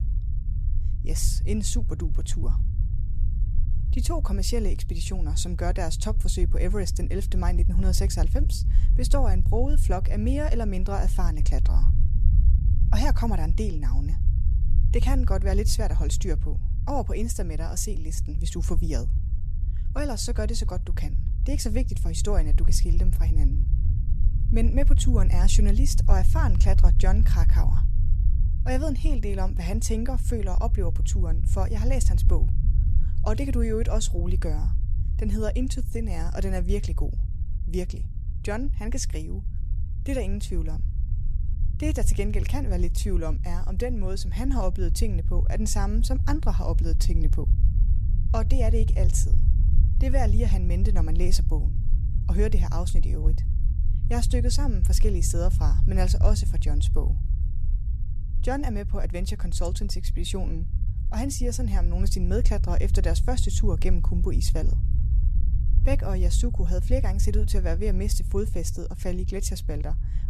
Yes, en superduper tur. De to kommersielle ekspeditioner, som gør deres topforsøg på Everest den 11. maj 1996, består af en broget flok af mere eller mindre erfarne klatrere. Og her kommer der en del navne. Det kan godt være lidt svært at holde styr på, over på Insta med dig og se listen, hvis du er forvirret. Og ellers så gør det så godt, du kan. Det er ikke så vigtigt for historien, at du kan skille dem fra hinanden. Men med på turen er journalist og erfaren klatrer John Krakauer. Og jeg ved en hel del om, hvad han tænker, føler og oplever på turen, for jeg har læst hans bog. Og det kan du i øvrigt også roligt gøre. Den hedder Into Thin Air, og den er virkelig god. Virkelig. John, han kan skrive. Det er der ingen tvivl om. Det, der til gengæld kan være lidt tvivl om, er, om den måde, som han har oplevet tingene på, er den samme, som andre har oplevet tingene på. Og det er det ikke altid. Det er værd lige at have en mente, når man læser bogen, og hører det her afsnit i øvrigt. Jeg har stykket sammen forskellige steder fra, men altså også fra Johns bog. John er med på Adventure Consultants-ekspeditionen, og han siger sådan her om nogle af sine medklatrere efter deres første tur gennem Kumbo-isfaldet. Bæk og Yasuko havde flere gange set ud til at være ved at miste fodfæstet og falde i gletsjerspalter,